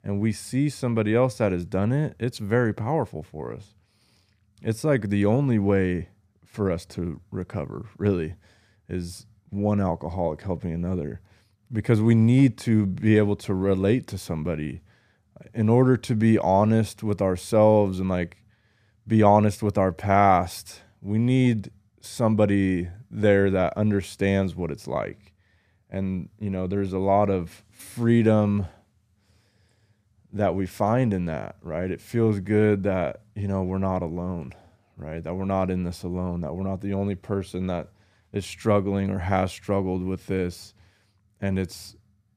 and we see somebody else that has done it it's very powerful for us it's like the only way for us to recover really is one alcoholic helping another because we need to be able to relate to somebody in order to be honest with ourselves and like be honest with our past we need somebody there that understands what it's like and you know there's a lot of freedom that we find in that right it feels good that you know we're not alone right that we're not in this alone that we're not the only person that is struggling or has struggled with this and it's